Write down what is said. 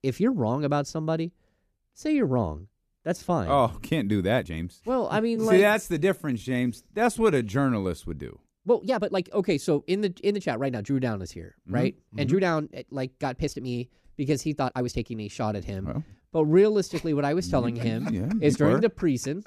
if you're wrong about somebody say you're wrong that's fine oh can't do that james well i mean like, See, that's the difference james that's what a journalist would do well, yeah, but like, okay, so in the in the chat right now, Drew Down is here, right? Mm-hmm. And Drew Down it, like got pissed at me because he thought I was taking a shot at him. Well, but realistically, what I was telling yeah, him yeah, is before. during the yep. preseason